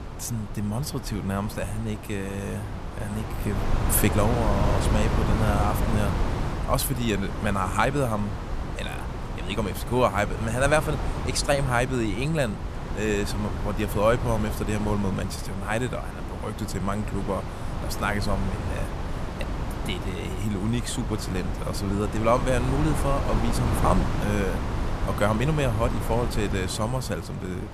Sådan demonstrativt nærmest, at han ikke, øh, han ikke fik lov at, at smage på den her aften her. Også fordi, at man har hypet ham, eller jeg ved ikke, om FCK har hypet, men han er i hvert fald ekstremt hypet i England, øh, som hvor de har fået øje på ham efter det her mål mod Manchester United, og han er rykket til mange klubber, der snakkes om en, øh, at det er et øh, helt unikt supertalent, osv. Det vil også være en mulighed for at vise ham frem, øh, og gøre ham endnu mere hot i forhold til et øh, sommersal, som det